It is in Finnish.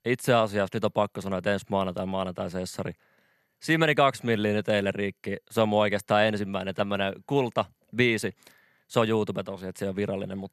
Itse asiassa nyt on pakko sanoa, että ensi maana tai maana tai Siinä meni kaksi milliä nyt eilen riikki. Se on mun oikeastaan ensimmäinen tämmöinen kulta viisi. Se on YouTube että se on virallinen,